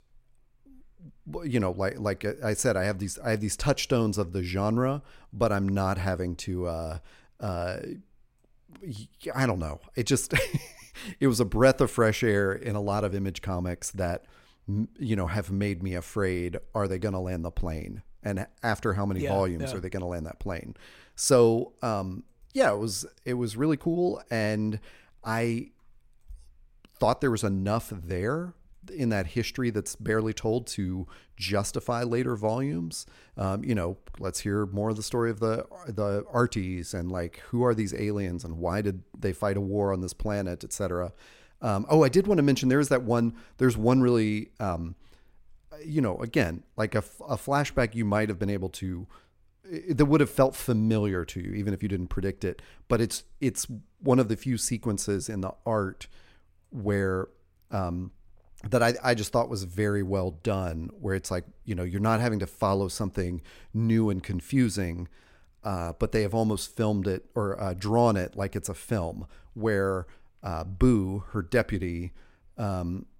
you know, like like I said I have these I have these touchstones of the genre, but I'm not having to uh, uh, I don't know. It just it was a breath of fresh air in a lot of image comics that you know have made me afraid are they going to land the plane and after how many yeah, volumes yeah. are they going to land that plane. So, um yeah, it was it was really cool and I thought there was enough there in that history that's barely told to justify later volumes um, you know let's hear more of the story of the the arties and like who are these aliens and why did they fight a war on this planet etc um oh i did want to mention there is that one there's one really um you know again like a, a flashback you might have been able to it, that would have felt familiar to you even if you didn't predict it but it's it's one of the few sequences in the art where um that I I just thought was very well done, where it's like you know you're not having to follow something new and confusing, uh, but they have almost filmed it or uh, drawn it like it's a film, where uh, Boo, her deputy, um,